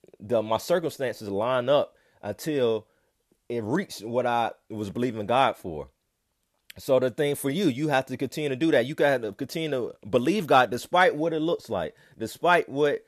the, my circumstances line up until it reached what i was believing god for so the thing for you you have to continue to do that you got to continue to believe god despite what it looks like despite what